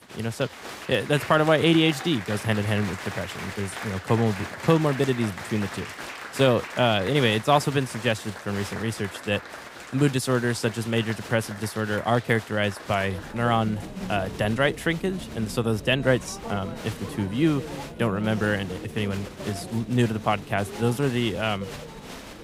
you know, so yeah, that's part of why ADHD goes hand in hand with depression. There's, you know, comor- comorbidities between the two. So uh anyway, it's also been suggested from recent research that Mood disorders such as major depressive disorder are characterized by neuron uh, dendrite shrinkage, and so those dendrites—if um, the two of you don't remember—and if anyone is new to the podcast, those are the um